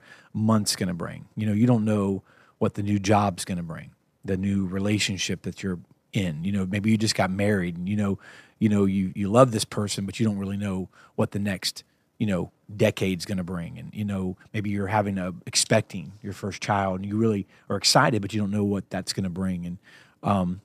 month's going to bring. You know, you don't know what the new job's going to bring, the new relationship that you're in. You know, maybe you just got married, and you know, you know, you, you love this person, but you don't really know what the next you know decade's going to bring. And you know, maybe you're having a expecting your first child, and you really are excited, but you don't know what that's going to bring. And um,